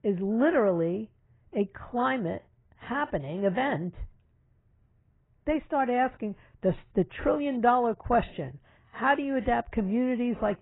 is literally a climate happening event, they start asking the, the trillion dollar question. How do you adapt communities like